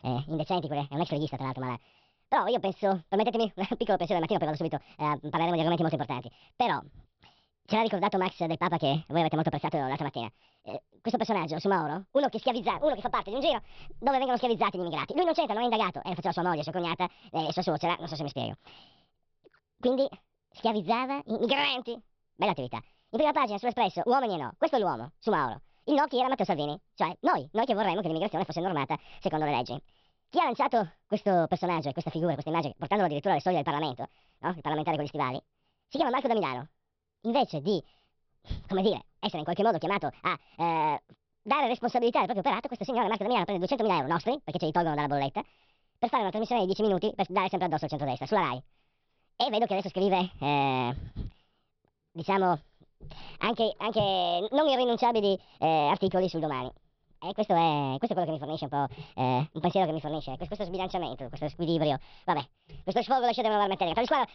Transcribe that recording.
eh, indecenti quelle, è un ex leghista tra l'altro ma la però io penso, permettetemi un piccolo pensiero del mattino, poi vado subito, eh, parleremo di argomenti molto importanti. Però ce l'ha ricordato Max del Papa che voi avete molto apprezzato l'altra mattina. Eh, questo personaggio, Sumauro, uno che, schiavizza, uno che fa parte di un giro dove vengono schiavizzati gli immigrati. Lui non c'entra, non è indagato, eh, lo faceva sua moglie, sua cognata e eh, sua suocera, suo, non so se mi spiego. Quindi schiavizzava i migranti bella attività in prima pagina sull'Espresso uomini e no, questo è l'uomo su Mauro, il no chi era? Matteo Salvini cioè noi, noi che vorremmo che l'immigrazione fosse normata secondo le leggi chi ha lanciato questo personaggio e questa figura, questa immagine portandolo addirittura alle soglie del Parlamento no? il parlamentare con gli stivali si chiama Marco da Milano invece di come dire, essere in qualche modo chiamato a eh, dare responsabilità al proprio operato, questo signore Marco da Milano prende 200.000 euro nostri perché ce li tolgono dalla bolletta per fare una trasmissione di 10 minuti per dare sempre addosso al centrodestra sulla Rai. E vedo che adesso scrive: eh, diciamo, anche, anche non irrinunciabili. Eh, articoli sul domani e eh, questo, è, questo è quello che mi fornisce un po' eh, un pensiero che mi fornisce questo, questo sbilanciamento questo squilibrio vabbè questo sfogo lasciatevano andare tra cantagli squadra